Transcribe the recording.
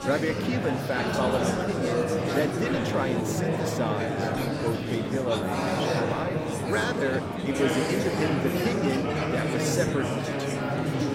Rabbi Akiva in fact followed an opinion that didn't try and synthesize both Beit Hillel and Beit Shammai. Rather, it was an independent opinion that was separate of the two.